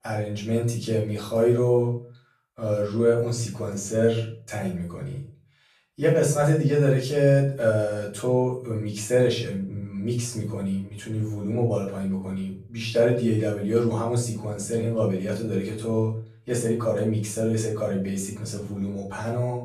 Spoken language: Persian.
ارنجمنتی که میخوای رو روی اون سیکونسر تعیین میکنی یه قسمت دیگه داره که تو میکسرش میکس میکنی میتونی ولوم و بالا پایین بکنی بیشتر دی ای رو همون سیکونسر این قابلیت رو داره که تو یه سری کارهای میکسر و یه سری کارهای بیسیک مثل ولوم و پن